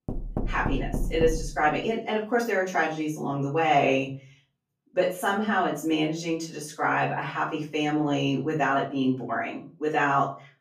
Happiness. It is describing it. And of course, there are tragedies along the way, but somehow it's managing to describe a happy family without it being boring, without